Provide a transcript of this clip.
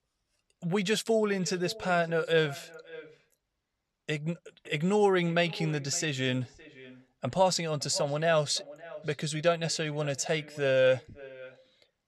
we just fall into this pattern of ign- ignoring making the decision and passing it on to someone else because we don't necessarily want to take the